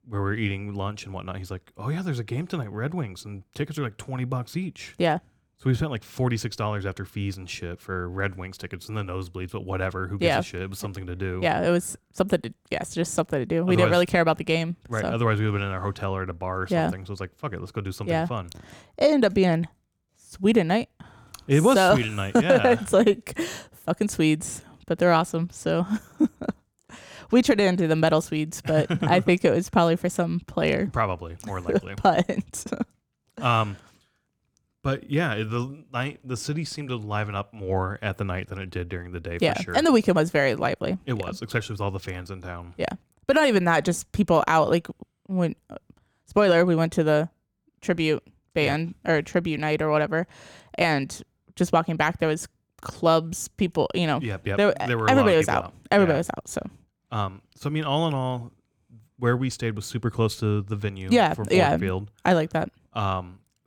Where we're eating lunch and whatnot, he's like, Oh yeah, there's a game tonight, Red Wings, and tickets are like twenty bucks each. Yeah. So we spent like forty six dollars after fees and shit for Red Wings tickets and the nosebleeds, but whatever. Who yeah. gives a shit? It was something to do. Yeah, it was something to yes, yeah, just something to do. Otherwise, we didn't really care about the game. Right. So. Otherwise we would have been in our hotel or at a bar or something. Yeah. So it's like, fuck it, let's go do something yeah. fun. It ended up being Sweden night. It was so. Sweden night. yeah. it's like fucking Swedes, but they're awesome. So We turned it into the metal Swedes, but I think it was probably for some player. Probably more likely. but, so. um, but yeah, the night the city seemed to liven up more at the night than it did during the day. Yeah, for sure. and the weekend was very lively. It yeah. was, especially with all the fans in town. Yeah, but not even that; just people out. Like, when uh, spoiler, we went to the tribute band yeah. or tribute night or whatever, and just walking back, there was clubs, people, you know. Yep, yep. There, there were everybody was out. out. Yeah. Everybody was out. So. Um, so I mean, all in all, where we stayed was super close to the venue, yeah, for yeah, from the I like that um